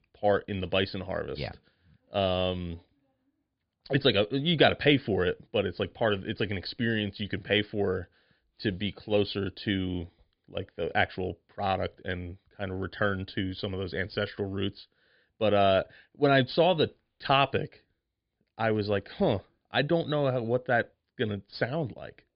part in the bison harvest. Yeah. Um it's like a, you got to pay for it but it's like part of it's like an experience you can pay for to be closer to like the actual product and kind of return to some of those ancestral roots but uh when I saw the topic I was like huh I don't know how, what that's going to sound like